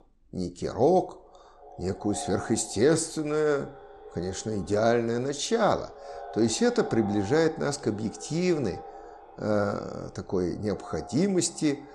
некий рок, некую сверхъестественное, конечно, идеальное начало. То есть это приближает нас к объективной э, такой необходимости